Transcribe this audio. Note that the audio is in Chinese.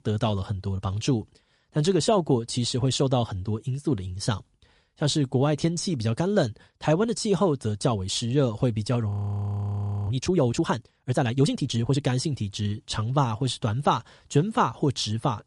得到了很多的帮助。但这个效果其实会受到很多因素的影响，像是国外天气比较干冷，台湾的气候则较为湿热，会比较容易出油出汗。而再来，油性体质或是干性体质，长发或是短发，卷发或直发